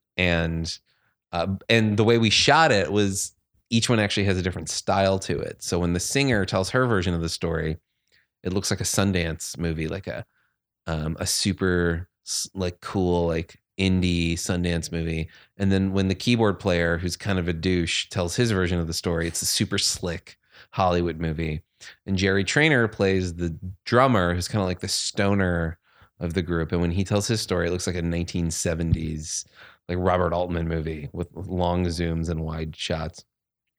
and uh, and the way we shot it was each one actually has a different style to it so when the singer tells her version of the story it looks like a sundance movie like a um a super like cool like indie sundance movie and then when the keyboard player who's kind of a douche tells his version of the story it's a super slick hollywood movie and Jerry Trainer plays the drummer, who's kind of like the stoner of the group. And when he tells his story, it looks like a 1970s, like Robert Altman movie with long zooms and wide shots.